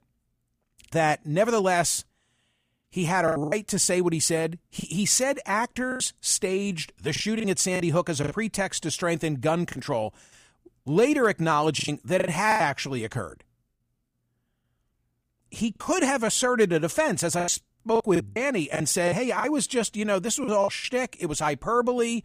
that, nevertheless, he had a right to say what he said? He, he said actors staged the shooting at Sandy Hook as a pretext to strengthen gun control, later acknowledging that it had actually occurred. He could have asserted a defense, as I. Sp- Spoke with Danny and said, Hey, I was just, you know, this was all shtick. It was hyperbole.